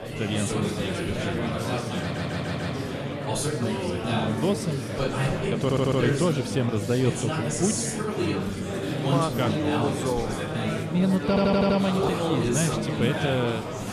итальянского происхождения, естественно, бандосом который тоже всем раздает только в путь, он мафиозо. Каждый... Не, ну там они такие, знаешь, типа это